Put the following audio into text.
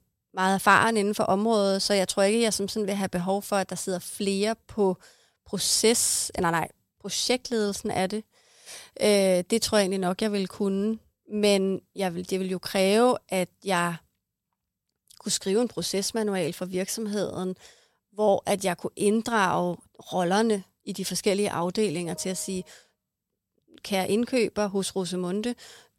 meget erfaren inden for området, så jeg tror ikke, jeg som sådan vil have behov for, at der sidder flere på proces, nej, nej, projektledelsen af det. Øh, det tror jeg egentlig nok, jeg vil kunne. Men jeg vil, det vil jo kræve, at jeg kunne skrive en procesmanual for virksomheden, hvor at jeg kunne inddrage rollerne i de forskellige afdelinger til at sige, kære indkøber hos Rosemunde,